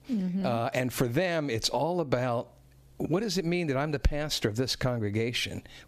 Uh, and for them, it's all about what does it mean that I'm the pastor of this congregation?